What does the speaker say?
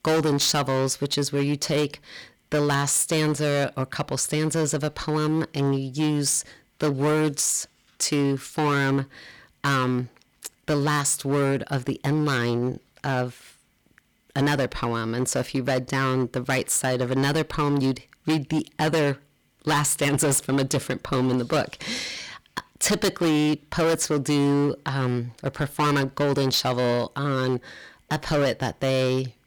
Golden shovels, which is where you take the last stanza or couple stanzas of a poem and you use the words to form um, the last word of the end line of another poem. And so if you read down the right side of another poem, you'd read the other last stanzas from a different poem in the book. Uh, typically, poets will do um, or perform a golden shovel on a poet that they.